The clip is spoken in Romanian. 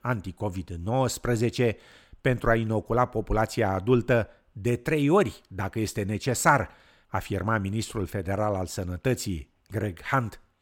anti-COVID-19 pentru a inocula populația adultă de trei ori, dacă este necesar, a afirmat Ministrul Federal al Sănătății, Greg Hunt.